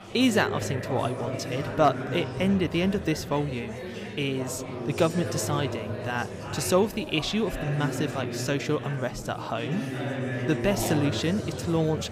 Is out of sync to what I wanted, but it ended. The end of this volume is the government deciding that to solve the issue of the massive, like, social unrest at home, the best yeah. solution is to launch